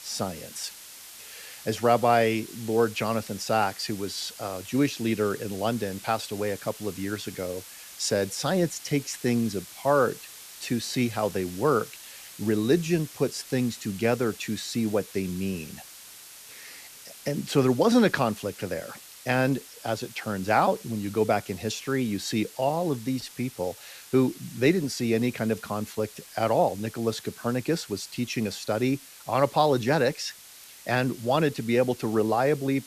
science? As Rabbi Lord Jonathan Sachs, who was a Jewish leader in London, passed away a couple of years ago, said, Science takes things apart to see how they work, religion puts things together to see what they mean. And so there wasn't a conflict there. And as it turns out, when you go back in history, you see all of these people who they didn't see any kind of conflict at all. Nicholas Copernicus was teaching a study on apologetics and wanted to be able to reliably